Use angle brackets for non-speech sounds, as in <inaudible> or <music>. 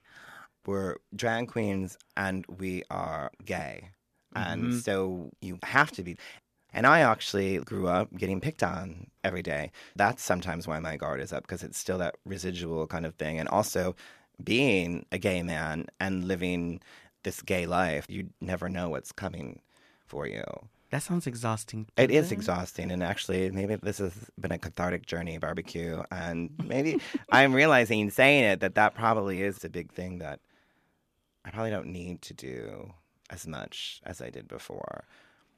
We're drag queens and we are gay. Mm-hmm. And so you have to be. And I actually grew up getting picked on every day. That's sometimes why my guard is up, because it's still that residual kind of thing. And also being a gay man and living this gay life, you never know what's coming. For you, that sounds exhausting. It them. is exhausting. And actually, maybe this has been a cathartic journey, barbecue. And maybe <laughs> I'm realizing saying it that that probably is the big thing that I probably don't need to do as much as I did before.